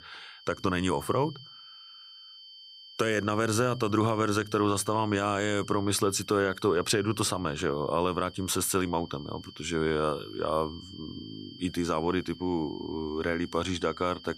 tak to není offroad to je jedna verze a ta druhá verze, kterou zastávám já, je pro si to, jak to, já přejdu to samé, že jo, ale vrátím se s celým autem, jo? protože já, já, i ty závody typu Rally Paříž Dakar,